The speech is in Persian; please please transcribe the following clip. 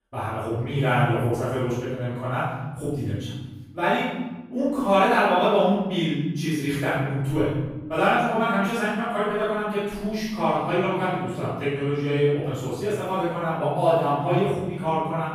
و همه خوب میرن یا فرصت روش بده نمیکنن خوب دیده میشن ولی اون کاره در واقع با اون بیل چیز ریختن اون توه و در نتیجه خب من همیشه سعی میکنم کاری پیدا کنم که توش کارهایی رو بکنم که دوست دارم تکنولوژی های اوپن سورسی استفاده کنم با آدم های خوبی کار کنم